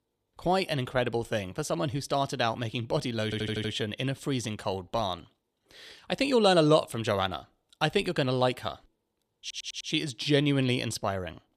Quite an incredible thing for someone who started out making body lotion in a freezing cold barn. I think you'll learn a lot from Joanna. I think you're going to like her. She is genuinely inspiring.